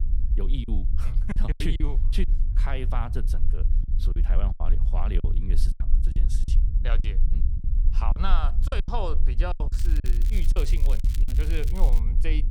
有义务 ，有义务去,去开发这整个属于台湾华流华流音乐市场的这件事情。了解，嗯，好，那最后比较是预测性问题了、嗯，就是因为我们这一